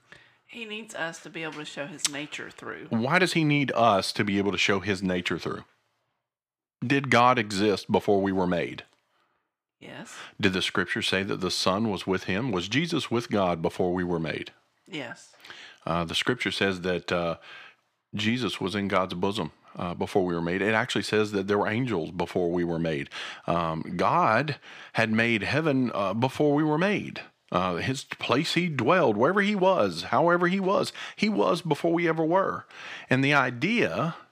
He needs us to be able to show his nature through. Why does he need us to be able to show his nature through? Did God exist before we were made? Yes. Did the scripture say that the Son was with him? Was Jesus with God before we were made? Yes. Uh, the scripture says that uh, Jesus was in God's bosom. Uh, before we were made, it actually says that there were angels before we were made. Um, God had made heaven uh, before we were made. Uh, his place he dwelled, wherever he was, however he was, he was before we ever were. And the idea